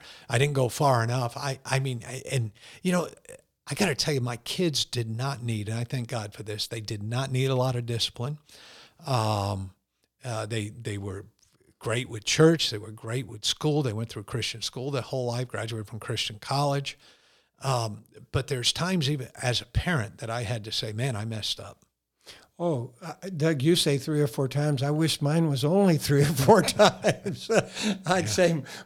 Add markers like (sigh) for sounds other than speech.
I didn't go far enough. I, I mean I, and you know I got to tell you my kids did not need and I thank God for this they did not need a lot of discipline um, uh, they they were great with church they were great with school they went through Christian school their whole life graduated from Christian college. Um, but there's times even as a parent that I had to say, man, I messed up oh, doug, you say three or four times. i wish mine was only three or four times. (laughs) i'd yeah. say